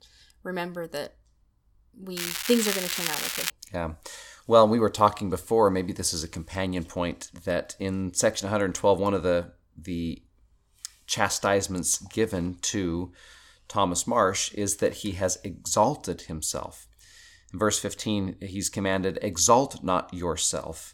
remember that we things are going to turn out okay. Yeah. Well, we were talking before. Maybe this is a companion point that in section 112, one of the the chastisements given to Thomas Marsh is that he has exalted himself. In verse fifteen, he's commanded, "Exalt not yourself;